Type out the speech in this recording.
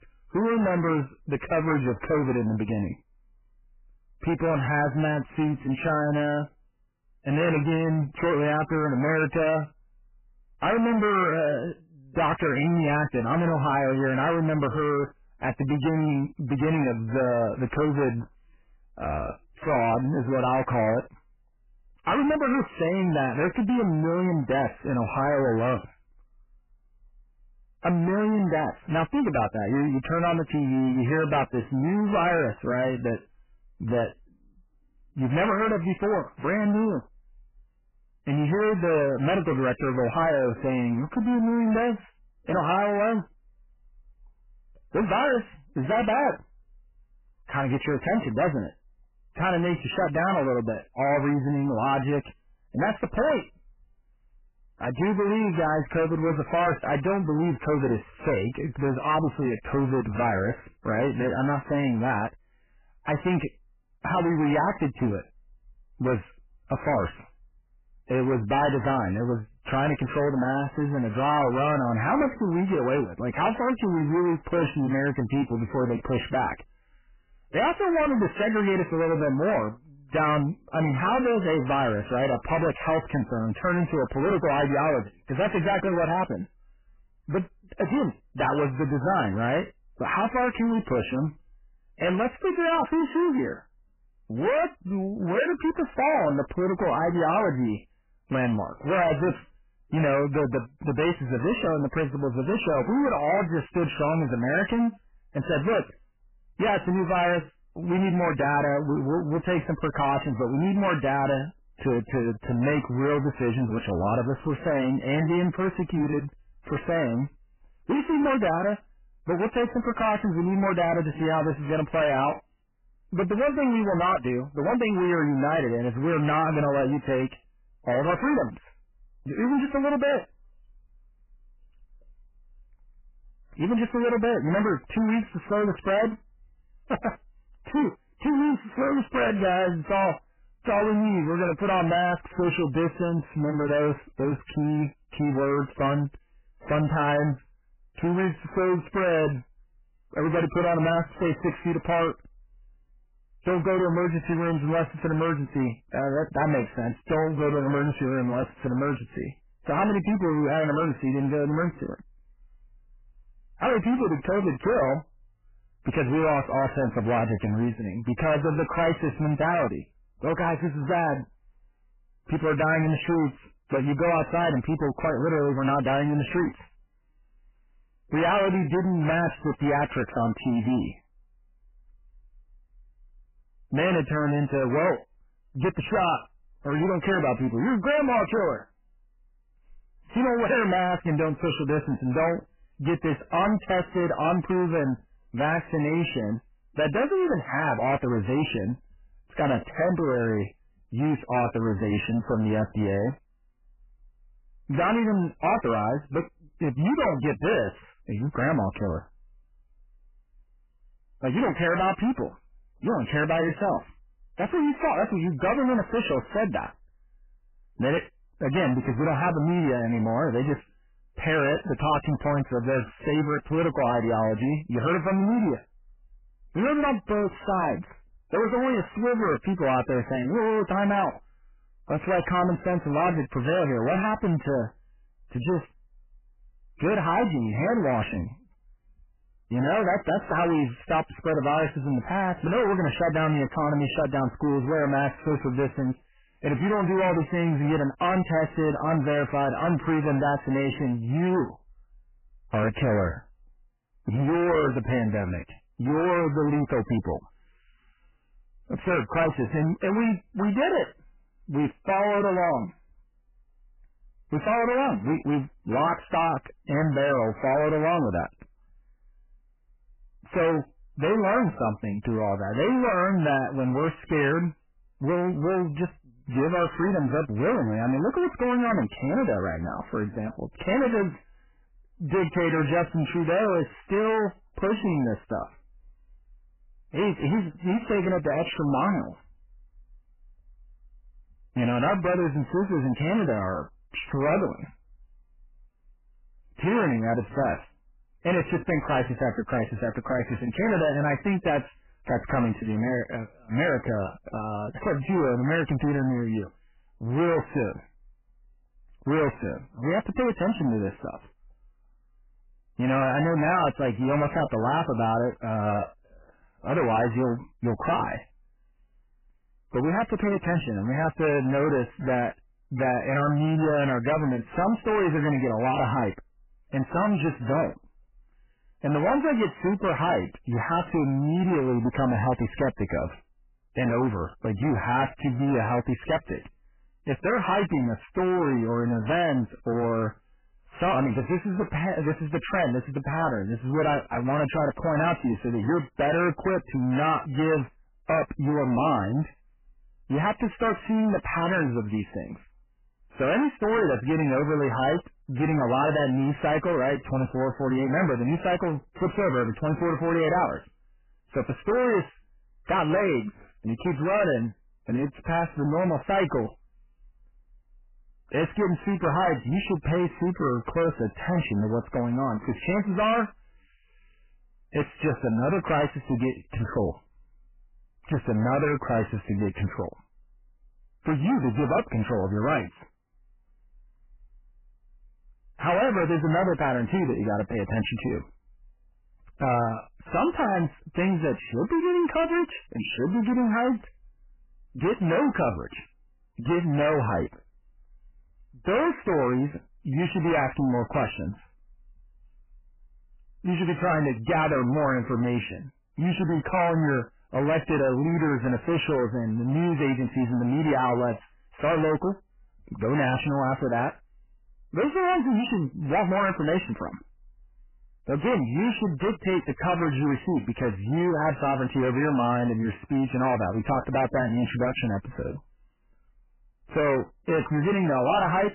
Who remembers the coverage of COVID in the beginning? People in hazmat suits in China, and then again shortly after in America. I remember. Uh, dr amy acton i'm in ohio here and i remember her at the beginning beginning of the, the covid uh, fraud is what i'll call it i remember her saying that there could be a million deaths in ohio alone a million deaths now think about that You're, you turn on the tv you hear about this new virus right that that you've never heard of before brand new and you hear the medical director of Ohio saying, There could be a million deaths in Ohio alone. This virus is that bad. Kind of gets your attention, doesn't it? Kind of makes you shut down a little bit. All reasoning, logic. And that's the point. I do believe, guys, COVID was a farce. I don't believe COVID is fake. There's obviously a COVID virus, right? I'm not saying that. I think how we reacted to it was a farce. It was by design. It was trying to control the masses and a dry run on how much can we get away with? Like how far can we really push the American people before they push back? They also wanted to segregate us a little bit more down, I mean, how does a virus, right? a public health concern turn into a political ideology? because that's exactly what happened. But again, that was the design, right? But how far can we push them? And let's figure out who's who here. What Where do people fall on the political ideology? landmark whereas if you know the the the basis of this show and the principles of this show if we would all just stood strong as americans and said look yeah it's a new virus we need more data we we'll, we'll take some precautions but we need more data to to to make real decisions which a lot of us were saying and being persecuted for saying we just need more data but we'll take some precautions we need more data to see how this is going to play out but the one thing we will not do the one thing we are united in is we're not going to let you take all of our freedoms. Even just a little bit. Even just a little bit. You remember two weeks to slow the spread? two two weeks to slow the spread, guys. It's all it's all we need. We're gonna put on masks, social distance. Remember those those key key words? Fun. Fun times. Two weeks to slow the spread. Everybody put on a mask, stay six feet apart. Don't go to emergency rooms unless it's an emergency. Uh, that, that makes sense. Don't go to an emergency room unless it's an emergency. So, how many people who had an emergency didn't go to the emergency room? How many people did COVID kill? Because we lost all sense of logic and reasoning because of the crisis mentality. Oh, guys, this is bad. People are dying in the streets, but you go outside and people quite literally were not dying in the streets. Reality didn't match the theatrics on TV. Then it turned into, well, get the shot, or you don't care about people. You're a grandma killer. You don't wear a mask and don't social distance and don't get this untested, unproven vaccination that doesn't even have authorization. It's got kind of a temporary use authorization from the FDA. Not even authorized, but if you don't get this, you're grandma killer. Like you don't care about people. You only care about yourself. That's what you saw. That's what you government officials said that. Then it again, because we don't have a media anymore. They just parrot the talking points of their favorite political ideology. You heard it from the media. You heard it on both sides. There was only a sliver of people out there saying, whoa, whoa, whoa time out. Let's let common sense and logic prevail here. What happened to to just good hygiene, hand washing? You know that that's how we've stopped the spread of viruses in the past. But no, we're going to shut down the economy, shut down schools, wear a mask, social distance, and if you don't do all these things and get an untested, unverified, unproven vaccination, you are a killer. You're the pandemic. You're the lethal people. Absurd crisis, and and we we did it. We followed along. We followed along. We we lock, stock, and barrel followed along with that. So they learn something through all that. They learn that when we're scared, we'll we'll just give our freedoms up willingly. I mean, look at what's going on in Canada right now. For example, Canada's dictator Justin Trudeau is still pushing this stuff. He's he's he's taking it the extra mile. You know, and our brothers and sisters in Canada are struggling. Tyranny at its best. And it's just been crisis after crisis after crisis in Canada, and I think that's that's coming to the Amer- America uh, duo, an American theater near you, real soon, real soon. And we have to pay attention to this stuff. You know, I know now it's like you almost have to laugh about it, uh, otherwise you'll you'll cry. But we have to pay attention, and we have to notice that that in our media and our government, some stories are going to get a lot of hype, and some just don't. And the ones that get super hyped, you have to immediately become a healthy skeptic of. And over, like you have to be a healthy skeptic. If they're hyping a story or an event or some I mean cuz this is the this is the trend, this is the pattern. This is what I, I want to try to point out to you so that you're better equipped to not give up your mind. You have to start seeing the patterns of these things. So any story that's getting overly hyped Getting a lot of that news cycle, right? 24, 48. Remember, the news cycle flips over every 24 to 48 hours. So if a story has got legs and it keeps running and it's past the normal cycle, it's getting super hyped. You should pay super close attention to what's going on because chances are it's just another crisis to get control. Just another crisis to get control. For you to give up control of your rights. However, there's another pattern too that you got to pay attention to. Uh, sometimes things that should be getting coverage and should be getting hyped get no coverage, get no hype. Those stories, you should be asking more questions. You should be trying to gather more information. You should be calling your elected leaders and officials and the news agencies and the media outlets, start local, go national after that. Those are the ones that you should want more information from. Again, you should dictate the coverage you receive because you have sovereignty over your mind and your speech and all that. We talked about that in the introduction episode. So if you're getting a lot of